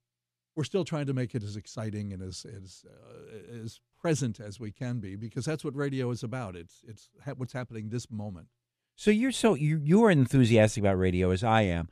we're still trying to make it as exciting and as as uh, as present as we can be because that's what radio is about. It's it's ha- what's happening this moment. So you're so you you are enthusiastic about radio as I am.